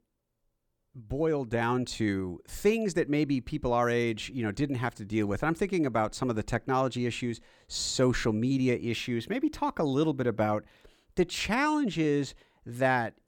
boiled down to things that maybe people our age you know, didn't have to deal with. I'm thinking about some of the technology issues, social media issues. Maybe talk a little bit about the challenges that